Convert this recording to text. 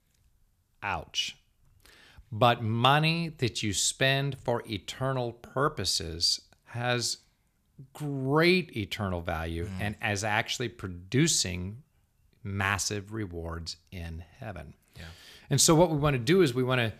Mm. Ouch! But money that you spend for eternal purposes has. Great eternal value, mm. and as actually producing massive rewards in heaven. Yeah. And so, what we want to do is we want to